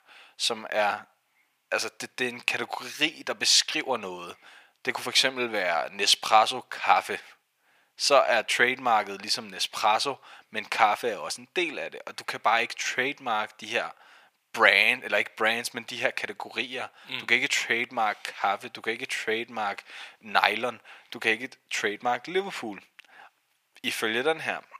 som er altså det, det, er en kategori, der beskriver noget. Det kunne for eksempel være Nespresso kaffe. Så er trademarket ligesom Nespresso, men kaffe er også en del af det. Og du kan bare ikke trademark de her brand, eller ikke brands, men de her kategorier. Mm. Du kan ikke trademark kaffe, du kan ikke trademark nylon, du kan ikke trademark Liverpool. I følge den her.